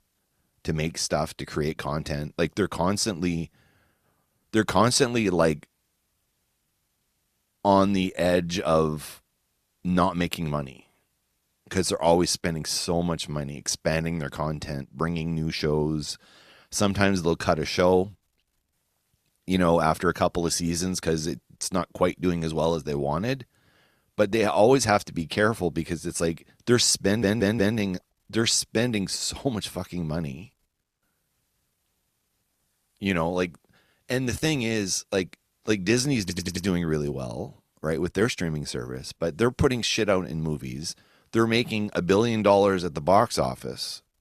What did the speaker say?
to make stuff to create content. Like they're constantly they're constantly like on the edge of not making money cuz they're always spending so much money expanding their content bringing new shows sometimes they'll cut a show you know after a couple of seasons cuz it's not quite doing as well as they wanted but they always have to be careful because it's like they're spending they're spending so much fucking money you know like and the thing is like like Disney's doing really well right with their streaming service but they're putting shit out in movies they're making a billion dollars at the box office